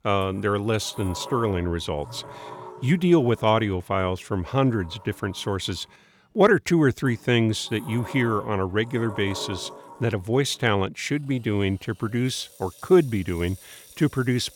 their less than sterling results. You deal with audio files from hundreds of different sources. What are two or three things that you hear on a regular basis that a voice talent should be doing to produce or could be doing to produce